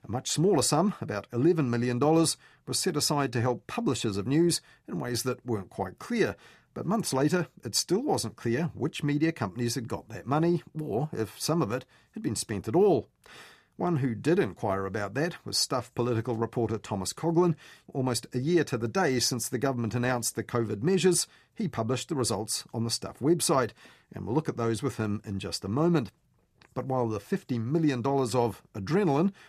A much smaller sum, about eleven million dollars, was set aside to help publishers of news in ways that weren't quite clear, but months later it still wasn't clear which media companies had got that money, or if some of it had been spent at all. One who did inquire about that was stuff political reporter Thomas Coglin. Almost a year to the day since the government announced the COVID measures, he published the results on the Stuff website, and we'll look at those with him in just a moment. But while the $50 million of adrenaline